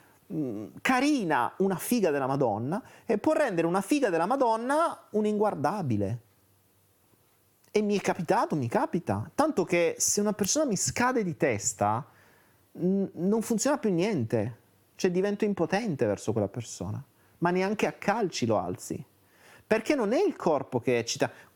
Carina una figa della Madonna e può rendere una figa della Madonna un inguardabile. E mi è capitato, mi capita. Tanto che se una persona mi scade di testa, n- non funziona più niente. Cioè, divento impotente verso quella persona. Ma neanche a calci lo alzi perché non è il corpo che eccita